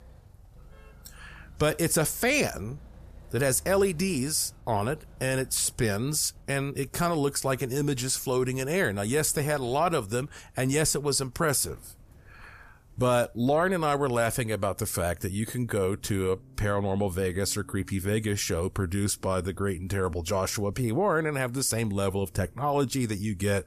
But it's a fan that has LEDs on it, and it spins, and it kind of looks like an image is floating in air. Now, yes, they had a lot of them, and yes, it was impressive. But Lauren and I were laughing about the fact that you can go to a paranormal Vegas or creepy Vegas show produced by the great and terrible Joshua P. Warren and have the same level of technology that you get